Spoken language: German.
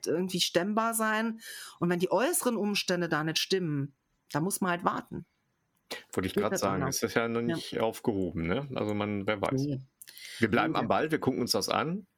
irgendwie stemmbar sein. Und wenn die äußeren Umstände da nicht stimmen, da muss man halt warten. Würde ich gerade sagen, es ist das ja noch nicht ja. aufgehoben, ne? Also man, wer weiß. Ja. Wir bleiben ja. am Ball, wir gucken uns das an.